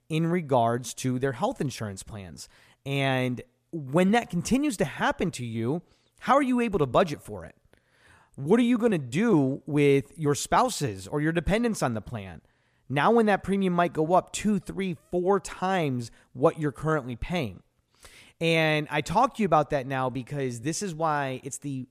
in regards to their health insurance plans. And when that continues to happen to you, how are you able to budget for it? What are you going to do with your spouses or your dependents on the plan? Now, when that premium might go up two, three, four times what you're currently paying. And I talk to you about that now because this is why it's the